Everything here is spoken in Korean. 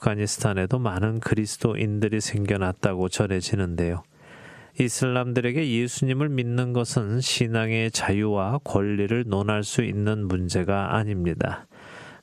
많은 그리스도인들이 생겨났다고 전해지는데요. 이슬람들에게 예수님을 믿는 것은 신앙의 자유와 권리를 논할 수 있는 문제가 아닙니다.